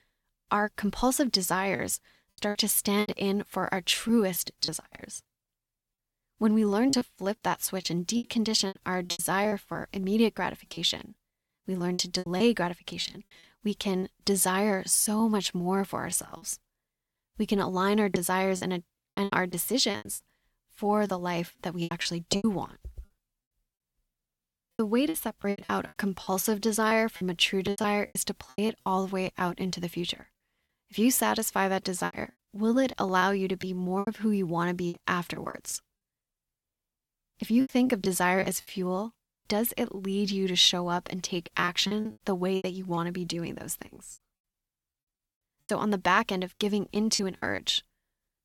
our compulsive desires start to stand in for our truest desires. When we learn to flip that switch and decondition our desire for immediate gratification, we learn to delay gratification, we can desire so much more for ourselves. We can align our desires and, ad- and our decisions for the life that we actually do want. The way to separate out a compulsive desire from a true desire is to play it all the way out into the future. If you satisfy that desire, will it allow you to be more of who you wanna be afterwards? If you think of desire as fuel, does it lead you to show up and take action the way that you wanna be doing those things? So, on the back end of giving into an urge